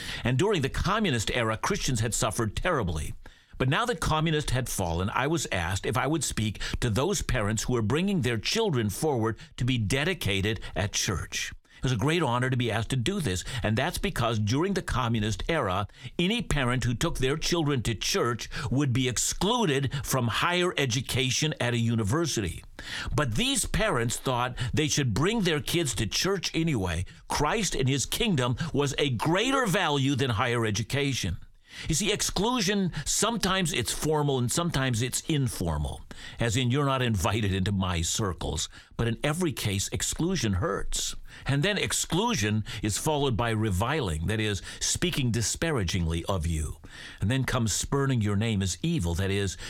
And during the communist era, Christians had suffered terribly. But now that communism had fallen, I was asked if I would speak to those parents who were bringing their children forward to be dedicated at church. It's a great honor to be asked to do this, and that's because during the communist era, any parent who took their children to church would be excluded from higher education at a university. But these parents thought they should bring their kids to church anyway. Christ and his kingdom was a greater value than higher education. You see, exclusion sometimes it's formal and sometimes it's informal, as in you're not invited into my circles. But in every case, exclusion hurts. And then exclusion is followed by reviling, that is, speaking disparagingly of you. And then comes spurning your name as evil, that is,